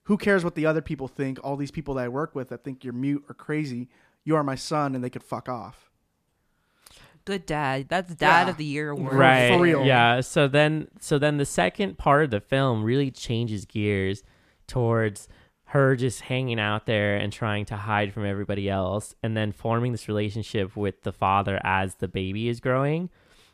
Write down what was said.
Who cares what the other people think? All these people that I work with that think you're mute or crazy, you are my son and they could fuck off. Good dad. That's dad yeah. of the year award. Right. For real. Yeah. So then, so then the second part of the film really changes gears towards her just hanging out there and trying to hide from everybody else, and then forming this relationship with the father as the baby is growing,